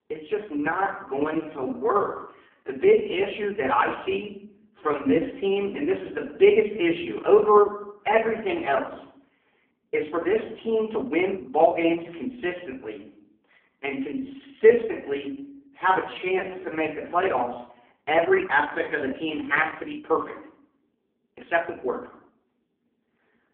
it's just not going to work. The big issue that I see from this team and this is the biggest issue over everything else is for this team to win ball games consistently and consistently have a chance to make the playoffs every aspect of the team has to be perfect except the quarterback.